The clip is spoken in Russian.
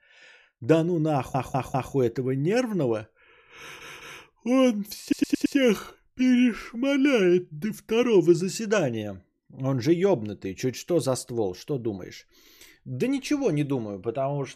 Да ну нахуй этого нервного. Он всех перешмаляет до второго заседания. Он же ёбнутый, чуть что за ствол. Что думаешь? Да, ничего не думаю, потому